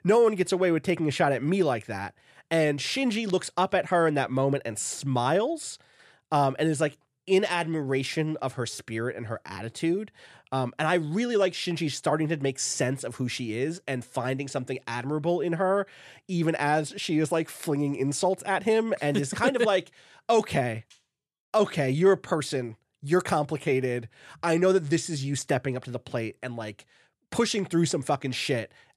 No one gets away with taking a shot at me like that. And Shinji looks up at her in that moment and smiles um, and is like in admiration of her spirit and her attitude. Um, and I really like Shinji starting to make sense of who she is and finding something admirable in her, even as she is like flinging insults at him and is kind of like, Okay okay you're a person you're complicated I know that this is you stepping up to the plate and like pushing through some fucking shit